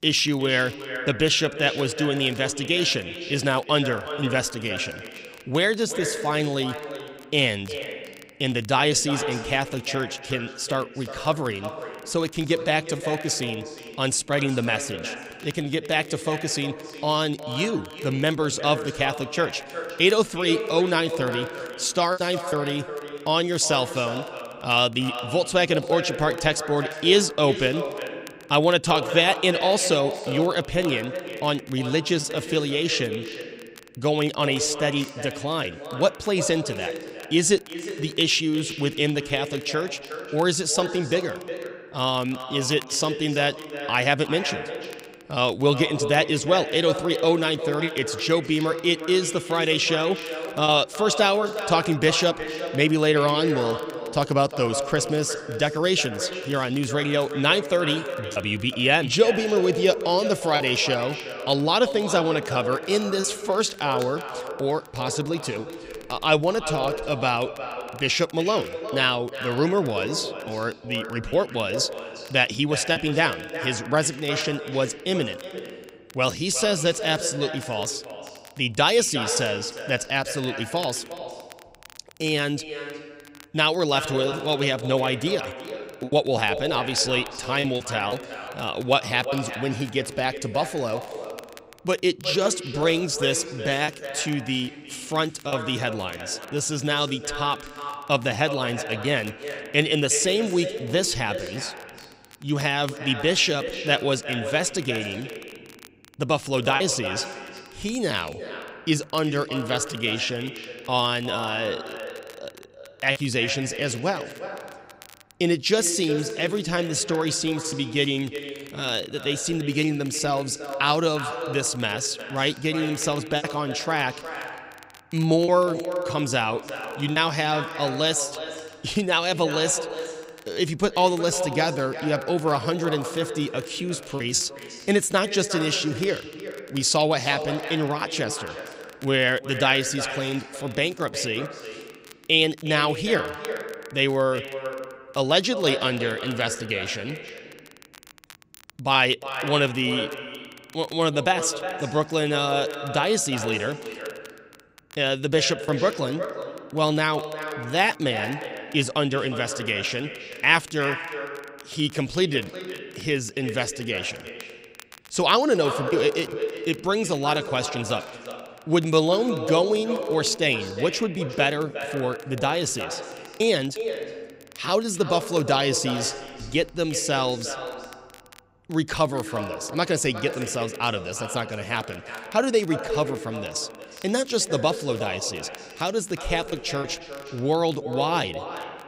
issue where the bishop that was doing the investigation is now under investigation where does this finally end and the diocese and Catholic Church can start recovering so it can get back to focusing on spreading the message? It can get back to focusing on you, the members of the Catholic Church. 803 0930, star 930 on your cell phone. Uh, the Volkswagen of Orchard Park text board is open. I want to talk that and also your opinion on religious affiliation. Going on a steady decline. What plays into that? Is it the issues within the Catholic Church or is it something bigger? Um, is it something that I haven't mentioned? Uh, we'll get into that as well. 803 0930, it's Joe Beamer. It is the Friday show. Uh, first hour talking Bishop. Maybe later on we'll talk about those Christmas decorations here on News Radio 930 WBEN. Joe Beamer with you on the Friday show. A lot of things I want to cover in this first hour, or possibly two. I want to talk about Bishop Malone. Now, the rumor was, or the report was, that he was stepping down. His resignation was imminent. Well, he says that's absolutely false. The diocese says that's absolutely false. And now we're left with, well, we have no idea what will happen. Obviously, time will tell uh, what happens when he gets back to Buffalo. But it just brings this back to the front of the headlines. This is now the top of the headlines again. And in the same week this happens, you have the bishop that was investigating the Buffalo diocese. He now is under investigation on uh, accusations as well. And it just seems every time the story seems to be getting that uh, they seem to be getting themselves. Out of this mess, right? Getting themselves back on track. More comes out. You now have a list. You now have a list. If you put all the lists together, you have over 150 accused priests. And it's not just an issue here. We saw what happened in Rochester, where the diocese claimed for bankruptcy. And now here, they were allegedly under investigation by one of the. One of the best, the Brooklyn uh, Diocese leader, uh, the bishop from Brooklyn. Well, now that man is under investigation after he completed his investigation. So I want to know from you, it, it, it brings a lot of questions up. Would Malone going or staying, which would be better for the diocese? And how does the Buffalo Diocese get themselves? Recover from this? I'm not going to say get themselves out of this. That's not going to happen. How do they recover from this? And not just the Buffalo Diocese. How does the Catholic Church worldwide